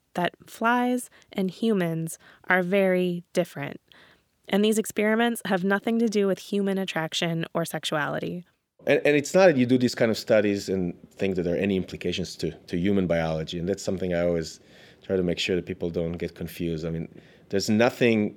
that flies and humans are very different and these experiments have nothing to do with human attraction or sexuality. And, and it's not that you do these kind of studies and think that there are any implications to to human biology and that's something i always try to make sure that people don't get confused i mean there's nothing